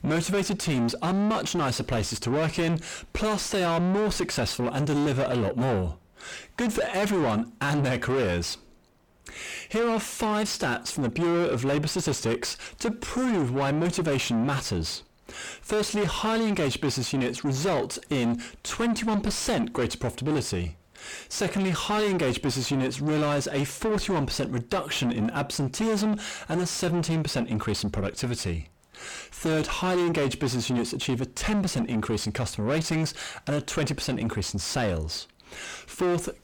Motivated teams are much nicer places to work in, plus, they are more successful and deliver a lot more. Good for everyone and their careers. Here are five stats from the Bureau of Labour Statistics to prove why motivation matters. Firstly, highly engaged business units result in 21% greater profitability. Secondly, highly engaged business units realise a 41% reduction in absenteeism and a 17% increase in productivity. Third, highly engaged business units achieve a 10% increase in customer ratings and a 20% increase in sales. Fourth,